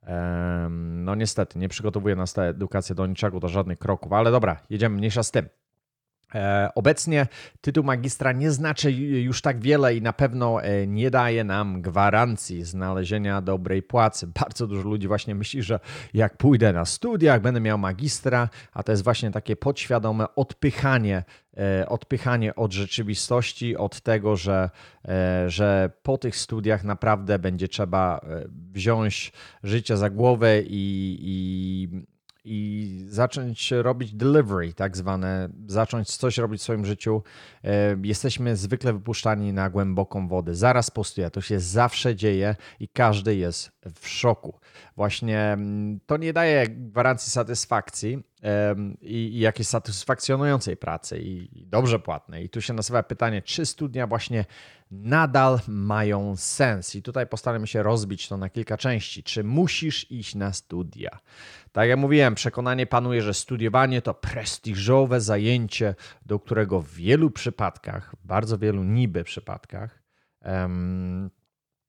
No, niestety, nie przygotowuje nas ta edukacja do niczego, do żadnych kroków, ale dobra, jedziemy mniejsza z tym. Obecnie tytuł magistra nie znaczy już tak wiele i na pewno nie daje nam gwarancji znalezienia dobrej płacy. Bardzo dużo ludzi właśnie myśli, że jak pójdę na studiach, będę miał magistra. A to jest właśnie takie podświadome odpychanie, odpychanie od rzeczywistości, od tego, że, że po tych studiach naprawdę będzie trzeba wziąć życie za głowę i. i i zacząć robić delivery, tak zwane, zacząć coś robić w swoim życiu. Jesteśmy zwykle wypuszczani na głęboką wodę. Zaraz postuje, to się zawsze dzieje i każdy jest w szoku. Właśnie to nie daje gwarancji satysfakcji. I, I jakiejś satysfakcjonującej pracy i, i dobrze płatnej. I tu się nazywa pytanie, czy studia właśnie nadal mają sens? I tutaj postaramy się rozbić to na kilka części: czy musisz iść na studia? Tak jak mówiłem, przekonanie panuje, że studiowanie to prestiżowe zajęcie, do którego w wielu przypadkach bardzo wielu niby przypadkach um,